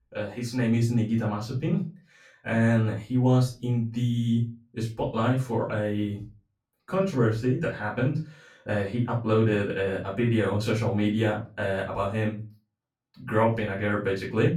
uh, his name is nikita masopin and he was in the spotlight for a controversy that happened uh, he uploaded a, a video on social media uh, about him groping a girl basically